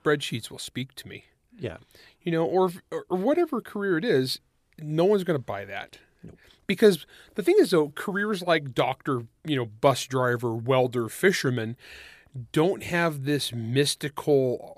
will speak to me. Yeah. You know, or, or whatever career it is, no one's going to buy that. Nope. Because the thing is, though, careers like doctor, you know, bus driver, welder, fisherman don't have this mystical,